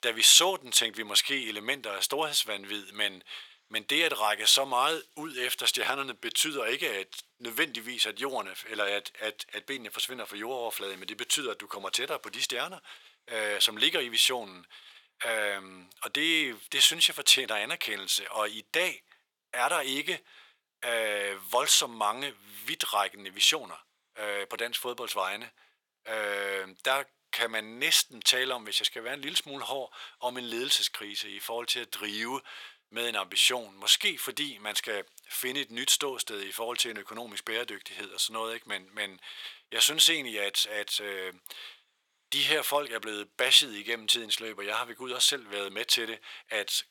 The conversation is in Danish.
da vi så den, tænkte vi måske elementer af storhedsvanvid, men... Men det at række så meget ud efter stjernerne, betyder ikke at nødvendigvis, at, jorden, eller at, at, at, benene forsvinder fra jordoverfladen, men det betyder, at du kommer tættere på de stjerner, øh, som ligger i visionen. Øh, og det, det, synes jeg fortjener anerkendelse. Og i dag er der ikke voldsom øh, voldsomt mange vidtrækkende visioner øh, på dansk fodboldsvejene. Øh, der kan man næsten tale om, hvis jeg skal være en lille smule hård, om en ledelseskrise i forhold til at drive med en ambition. Måske fordi, man skal finde et nyt ståsted i forhold til en økonomisk bæredygtighed og sådan noget, ikke? Men, men jeg synes egentlig, at, at øh, de her folk er blevet bashed igennem tidens løb, og jeg har ved Gud også selv været med til det, at